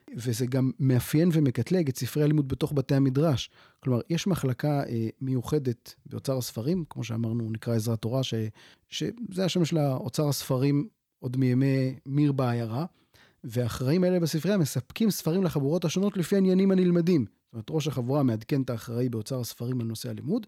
וזה גם מאפיין ומקטלג את ספרי הלימוד בתוך בתי המדרש. כלומר, יש מחלקה מיוחדת באוצר הספרים, כמו שאמרנו, נקרא עזרת תורה, ש... שזה השם של האוצר הספרים, עוד מימי מיר בעיירה. והאחראים האלה בספריה מספקים ספרים לחבורות השונות לפי עניינים הנלמדים. זאת אומרת, ראש החבורה מעדכן את האחראי באוצר הספרים על נושא הלימוד.